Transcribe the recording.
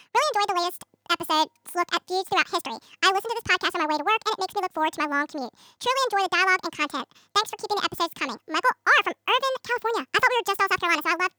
really enjoyed the latest episode's look at feuds throughout history. I listen to this podcast on my way to work, and it makes me look forward to my long commute. Truly enjoy the dialogue and content. Thanks for keeping the episodes coming. Michael R. from Irvine, California. I thought we were just all South Carolina, so I love